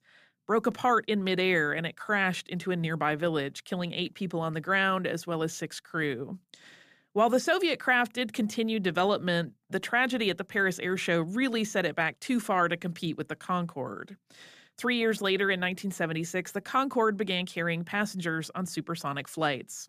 broke apart in midair and it crashed into a nearby village, killing eight people on the ground as well as six crew. While the Soviet craft did continue development, the tragedy at the Paris air show really set it back too far to compete with the Concorde. Three years later, in 1976, the Concorde began carrying passengers on supersonic flights.